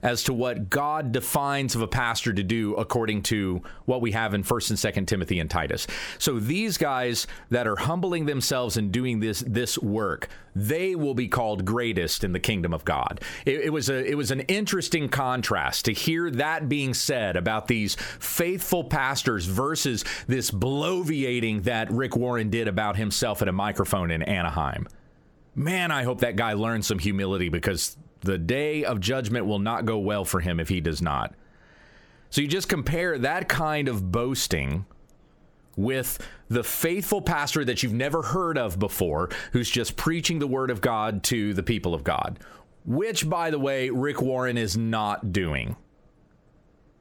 as to what God defines of a pastor to do according to what we have in 1st and 2nd Timothy and Titus. So these guys that are humbling themselves and doing this this work they will be called greatest in the kingdom of God. It, it, was a, it was an interesting contrast to hear that being said about these faithful pastors versus this bloviating that Rick Warren did about himself at a microphone in Anaheim. Man, I hope that guy learned some humility because the day of judgment will not go well for him if he does not. So you just compare that kind of boasting with the faithful pastor that you've never heard of before who's just preaching the word of god to the people of god which by the way Rick Warren is not doing